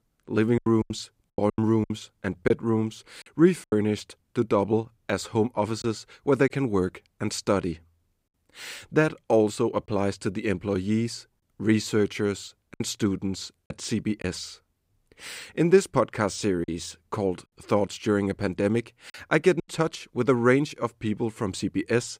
living rooms, dorm rooms, and bedrooms, refurnished to double as home offices where they can work and study. That also applies to the employees, researchers, and students at CBS. In this podcast series called Thoughts During a Pandemic, I get in touch with a range of people from CBS